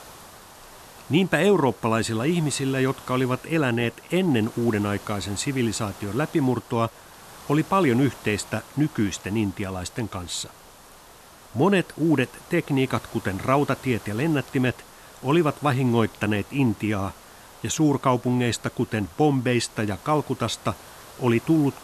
Niinpä eurooppalaisilla ihmisillä, jotka olivat eläneet ennen uuden aikaisen sivilisaation läpimurtoa, oli paljon yhteistä nykyisten intialaisten kanssa. Monet uudet tekniikat, kuten rautatiet ja lennättimet, olivat vahingoittaneet Intiaa, ja suurkaupungeista, kuten Bombeista ja Kalkutasta, oli tullut